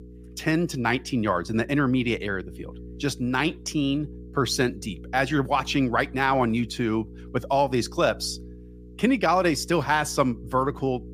10 to 19 yards in the intermediate area of the field, just 19% deep. As you're watching right now on YouTube with all these clips, Kenny Galladay still has some vertical